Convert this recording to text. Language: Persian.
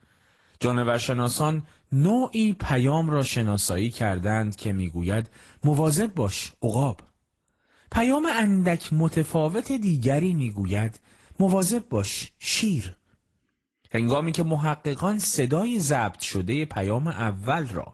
جانورشناسان نوعی پیام را شناسایی کردند که میگوید مواظب باش اقاب پیام اندک متفاوت دیگری میگوید مواظب باش شیر هنگامی که محققان صدای ضبط شده پیام اول را